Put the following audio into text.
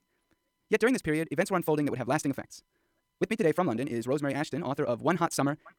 Yet during this period, events were unfolding that would have lasting effects. With me today from London is Rosemary Ashton, author of One Hot Summer